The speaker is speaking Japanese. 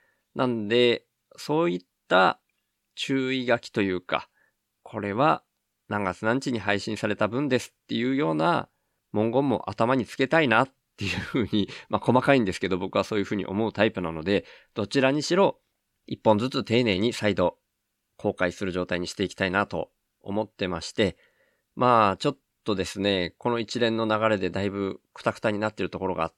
。なんで、そういった注意書きというか、これは何月何日に配信された分ですっていうような文言も頭につけたいなっていうふうに、まあ細かいんですけど僕はそういうふうに思うタイプなので、どちらにしろ一本ずつ丁寧に再度公開する状態にしていきたいなと思ってまして、まあちょっとちょっとですね、この一連の流れでだいぶくたくたになっているところがあ